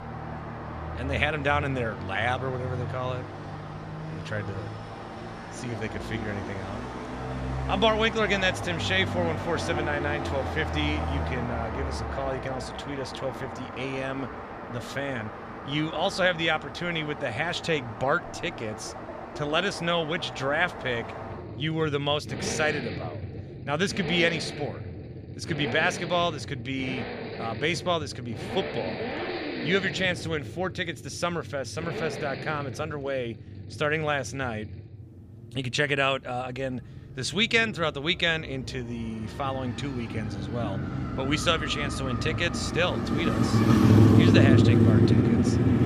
and they had him down in their lab or whatever they call it, and they tried to see if they could figure anything out. I'm Bart Winkler again. That's Tim Shea, 414-799-1250. You can uh, give us a call. You can also tweet us twelve fifty a.m. The Fan you also have the opportunity with the hashtag bart tickets to let us know which draft pick you were the most excited about now this could be any sport this could be basketball this could be uh, baseball this could be football you have your chance to win four tickets to summerfest summerfest.com it's underway starting last night you can check it out uh, again this weekend throughout the weekend into the following two weekends as well but we still have your chance to win tickets still tweet us use the hashtag bart tickets